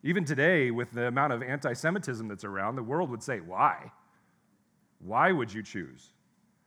Even today, with the amount of anti Semitism that's around, the world would say, Why? Why would you choose